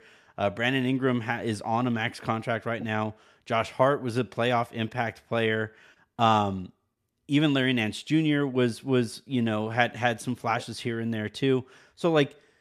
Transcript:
uh brandon ingram ha- is on a max contract right now josh hart was a playoff impact player um even larry nance jr was was you know had had some flashes here and there too so like